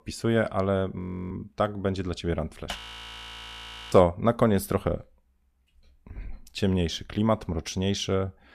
ale tak będzie dla ciebie rand flash. co? Na koniec trochę ciemniejszy klimat, mroczniejszy.